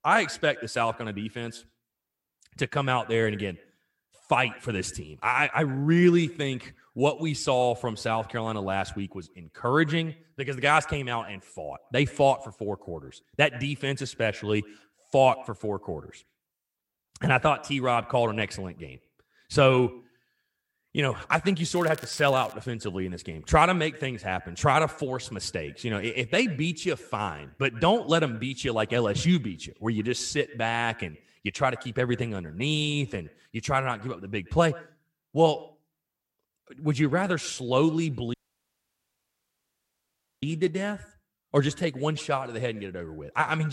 I expect the South Carolina defense to come out there and, again, fight for this team. I, I really think what we saw from South Carolina last week was encouraging because the guys came out and fought. They fought for four quarters. That defense especially fought for four quarters. And I thought T-Rob called an excellent game so you know i think you sort of have to sell out defensively in this game try to make things happen try to force mistakes you know if they beat you fine but don't let them beat you like lsu beat you where you just sit back and you try to keep everything underneath and you try to not give up the big play well would you rather slowly bleed to death or just take one shot of the head and get it over with i mean